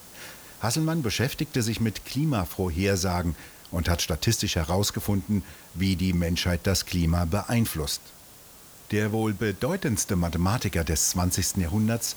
Hasselmann beschäftigte sich mit Klimafrohersagen, und hat statistisch herausgefunden, wie die Menschheit das Klima beeinflusst. Der wohl bedeutendste Mathematiker des 20. Jahrhunderts,